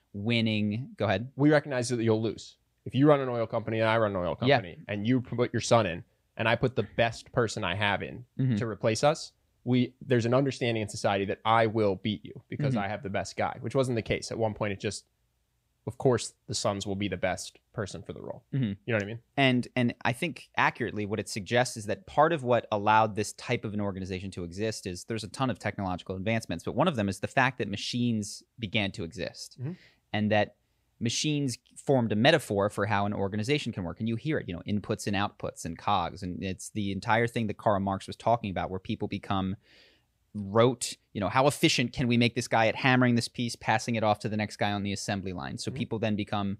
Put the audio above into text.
winning go ahead we recognize that you'll lose if you run an oil company and i run an oil company yeah. and you put your son in and i put the best person i have in mm-hmm. to replace us we there's an understanding in society that i will beat you because mm-hmm. i have the best guy which wasn't the case at one point it just of course the sons will be the best person for the role mm-hmm. you know what i mean and and i think accurately what it suggests is that part of what allowed this type of an organization to exist is there's a ton of technological advancements but one of them is the fact that machines began to exist mm-hmm. and that machines formed a metaphor for how an organization can work and you hear it you know inputs and outputs and cogs and it's the entire thing that karl marx was talking about where people become wrote you know how efficient can we make this guy at hammering this piece passing it off to the next guy on the assembly line so mm-hmm. people then become